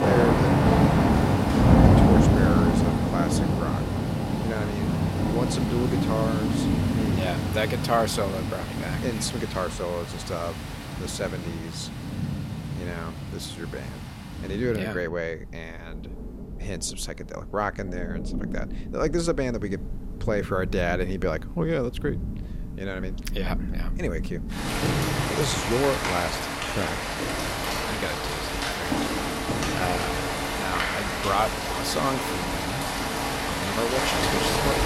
they're the the torchbearers of classic rock. You know what I mean? You want some dual guitars. Mm, yeah. That guitar solo brought me back. And dude. some guitar solos and stuff from the seventies. You know, this is your band. And they do it in yeah. a great way and hints of psychedelic rock in there and stuff like that. Like this is a band that we could play for our dad and he'd be like, Oh yeah, that's great. You know what I mean? Yeah. Yeah. Anyway, Q. So this is your last track. I got a doozy friend. Uh, now I brought a song from them on one of our watches which is what